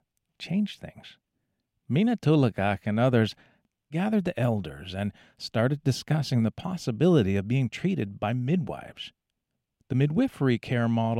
changed things. Mina Tulagak and others. Gathered the elders and started discussing the possibility of being treated by midwives. The midwifery care